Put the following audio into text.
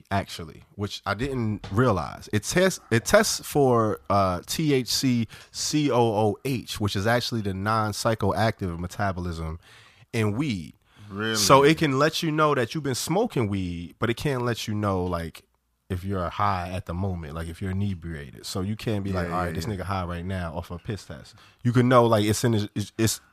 actually, which I didn't realize. It tests it tests for uh, THC COOH, which is actually the non psychoactive metabolism in weed. Really, so it can let you know that you've been smoking weed, but it can't let you know like. If you're high at the moment, like if you're inebriated, so you can't be like, like all right, yeah, yeah. this nigga high right now off a piss test. You can know like it's in the, it's,